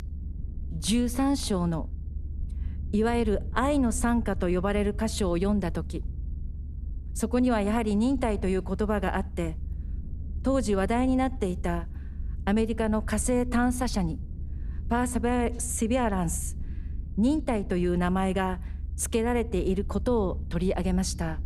113章のいわゆる「愛の傘下」と呼ばれる箇所を読んだ時そこにはやはり忍耐という言葉があって当時話題になっていた「アメリカの火星探査車にパーサベアランス・忍耐という名前が付けられていることを取り上げました